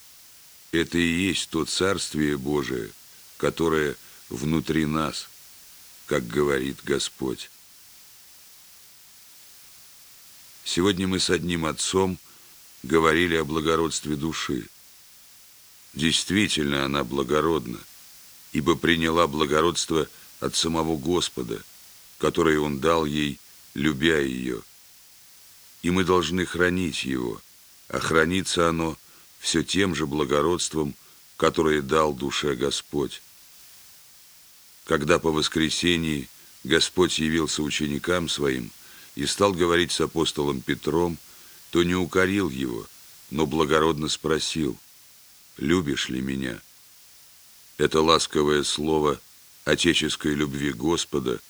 Это и есть то Царствие Божие, которое внутри нас, как говорит Господь. Сегодня мы с одним отцом говорили о благородстве души. Действительно она благородна, ибо приняла благородство от самого Господа, Которое Он дал ей, любя ее. И мы должны хранить его, а хранится оно все тем же благородством, которое дал Душе Господь. Когда по воскресении Господь явился ученикам Своим и стал говорить с апостолом Петром, то не укорил его, но благородно спросил: Любишь ли меня? Это ласковое слово Отеческой любви Господа